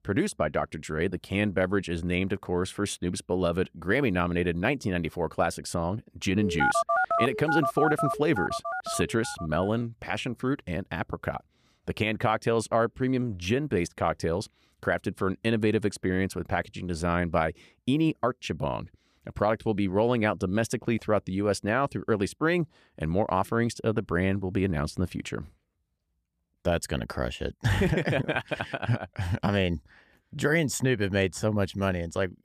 produced by Dr. Dre, the canned beverage is named, of course, for Snoop's beloved Grammy nominated 1994 classic song, Gin and Juice. And it comes in four different flavors citrus. Melon, passion fruit, and apricot. The canned cocktails are premium gin based cocktails crafted for an innovative experience with packaging design by Eni Archibong. A product will be rolling out domestically throughout the U.S. now through early spring, and more offerings of the brand will be announced in the future. That's going to crush it. I mean, Dre and Snoop have made so much money. It's like